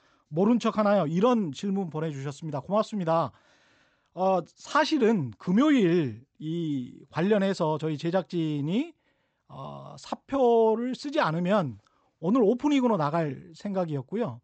모른 척 하나요? 이런 질문 보내주셨습니다. 고맙습니다. 어, 사실은 금요일 이 관련해서 저희 제작진이 어, 사표를 쓰지 않으면 오늘 오프닝으로 나갈 생각이었고요.